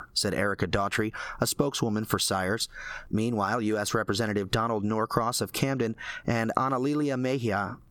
said erica Daughtry, a spokeswoman for sires meanwhile us representative donald norcross of camden and annalelia Mejia,